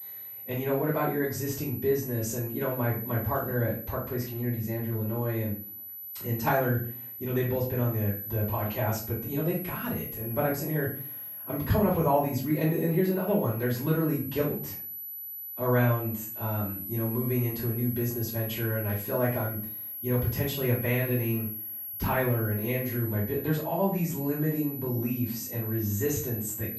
and you know what about your existing business and you know my my partner at park place communities andrew lanois and and tyler you know they've both been on the the podcast but you know they've got it and but i'm sitting here i'm coming up with all these re- and, and here's another one there's literally guilt around um, you know moving into a new business venture and i feel like i'm you know potentially abandoning tyler and andrew my bi- there's all these limiting beliefs and resistance that